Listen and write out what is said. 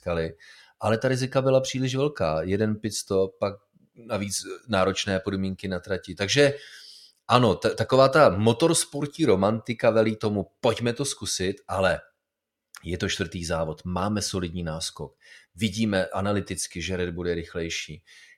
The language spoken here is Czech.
ale ta rizika byla příliš velká. Jeden pit stop, pak navíc náročné podmínky na trati. Takže ano, ta, taková ta motorsportí romantika velí tomu, pojďme to zkusit, ale je to čtvrtý závod, máme solidní náskok. Vidíme analyticky, že Red bude rychlejší.